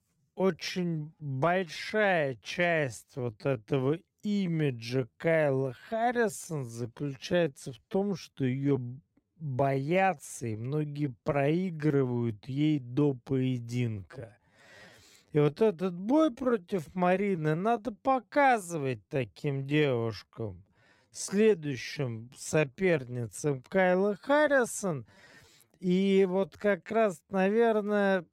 очень большая часть вот этого имиджа Кайла Харрисон заключается в том, что ее боятся и многие проигрывают ей до поединка. И вот этот бой против Марины надо показывать таким девушкам, следующим соперницам Кайла Харрисон. И вот как раз, наверное,